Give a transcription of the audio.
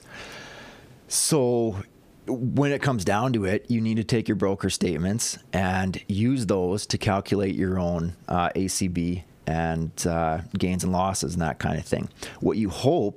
So when it comes down to it, you need to take your broker statements and use those to calculate your own uh, ACB and uh, gains and losses and that kind of thing. What you